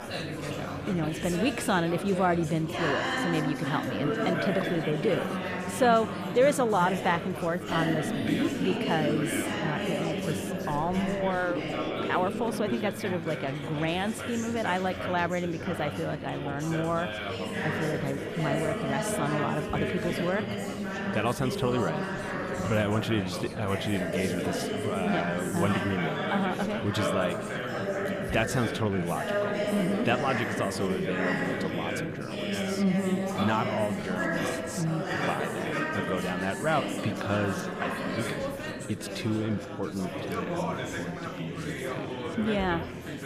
you know and spend weeks on it if you've already been through it so maybe you could help me and, and typically they do so there is a lot of back and forth on this beat because uh, it makes us all more powerful so i think that's sort of like a grand scheme of it i like collaborating because i feel like i learn more i feel like I, my work rests on a lot of other people's work that all sounds totally right but I want you to just—I want you to engage with this uh, yeah, uh, one degree more, uh-huh, okay. which is like that sounds totally logical. Mm-hmm. That logic is also available to lots of journalists. Mm-hmm. Not all journalists mm-hmm. buy that or go down that route because I think it's too important to them for it to be their thing. Yeah.